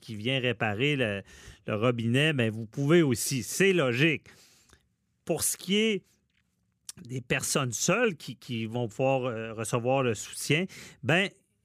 qui vient réparer le, le robinet, bien, vous pouvez aussi. C'est logique. Pour ce qui est des personnes seules qui, qui vont pouvoir recevoir le soutien, bien...